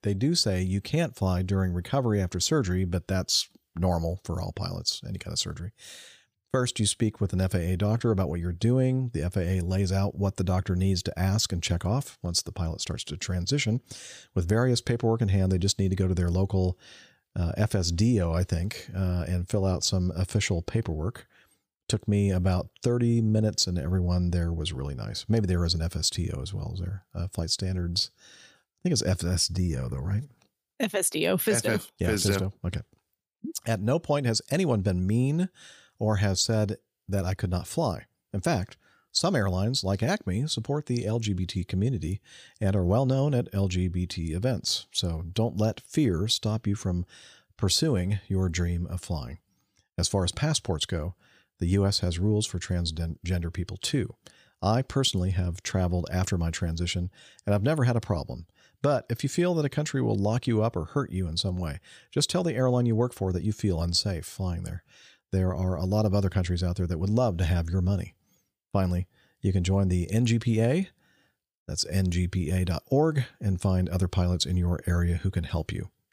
they do say you can't fly during recovery after surgery, but that's normal for all pilots, any kind of surgery. First, you speak with an FAA doctor about what you're doing. The FAA lays out what the doctor needs to ask and check off once the pilot starts to transition. With various paperwork in hand, they just need to go to their local. Uh, FSDO, I think, uh, and fill out some official paperwork. Took me about thirty minutes, and everyone there was really nice. Maybe there was an FSTO as well as their uh, flight standards. I think it's FSDO though, right? FSDO, FSDO, FF- yeah, FSDO. Okay. At no point has anyone been mean or has said that I could not fly. In fact. Some airlines, like Acme, support the LGBT community and are well known at LGBT events. So don't let fear stop you from pursuing your dream of flying. As far as passports go, the U.S. has rules for transgender people, too. I personally have traveled after my transition and I've never had a problem. But if you feel that a country will lock you up or hurt you in some way, just tell the airline you work for that you feel unsafe flying there. There are a lot of other countries out there that would love to have your money. Finally, you can join the NGPA. That's ngpa.org, and find other pilots in your area who can help you.